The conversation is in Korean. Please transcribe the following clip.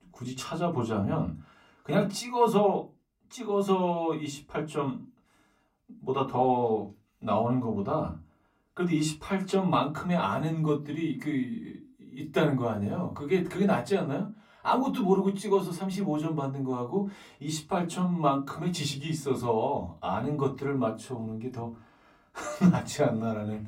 굳이 찾아보자면 그냥 찍어서 찍어서 28점보다 더 나오는 것보다 그래도 28점만큼의 아는 것들이 그 있다는 거 아니에요? 그게 그게 낫지 않나요? 아무것도 모르고 찍어서 35점 받는 거하고 28점만큼의 지식이 있어서 아는 것들을 맞춰오는 게더 낫지 않나라는.